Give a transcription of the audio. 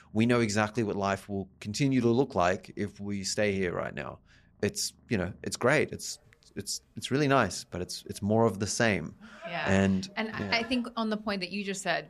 we know exactly what life will continue to look like if we stay here right now it's you know it's great it's it's it's really nice but it's it's more of the same yeah and, and yeah. I, I think on the point that you just said